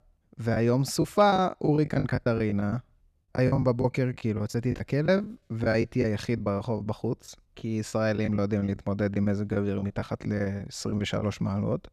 והיום סופה, אורי כאן קטרינה. היום בבוקר, כאילו, הוצאתי את הכלב, והייתי היחיד ברחוב בחוץ. כי ישראלים לא יודעים להתמודד עם מזג אוויר מתחת ל-23 מעלות,